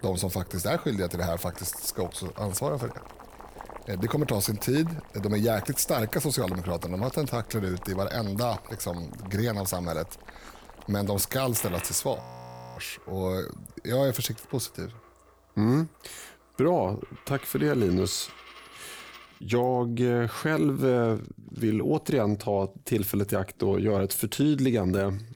de som faktiskt är skyldiga till det här faktiskt ska också ansvara för det. Det kommer ta sin tid. De är jäkligt starka socialdemokraterna. De har tentakler ut i varenda liksom, gren av samhället. Men de ska ställas till svars. Och jag är försiktigt positiv. Mm. Bra, tack för det Linus. Jag själv vill återigen ta tillfället i akt och göra ett förtydligande